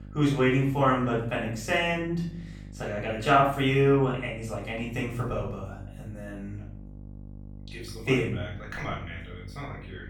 Who's waiting for him but Fennec Sand? It's like, "I got a job for you." And he's like, "Anything for Boba." And then gives the Finn. money back. Like, "Come on, Mando. It's not like